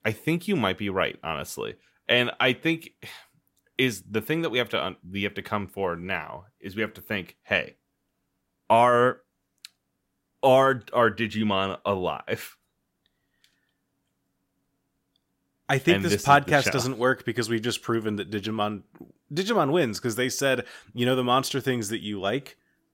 i think you might be right honestly and i think is the thing that we have to we have to come for now is we have to think hey are are are digimon alive i think and this, this podcast doesn't work because we've just proven that digimon Digimon wins cuz they said, you know the monster things that you like,